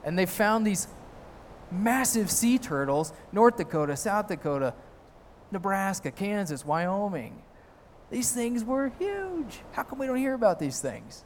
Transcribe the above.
And they found these massive sea turtles, North Dakota, South Dakota, Nebraska, Kansas, Wyoming. These things were huge. How come we don't hear about these things?